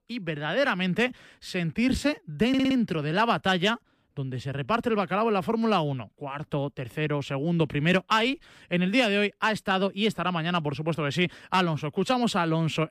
y verdaderamente sentirse dentro de la batalla donde se reparte el bacalao en la Fórmula 1. Cuarto, tercero, segundo, primero, ahí en el día de hoy ha estado y estará mañana, por supuesto que sí, Alonso. Escuchamos a Alonso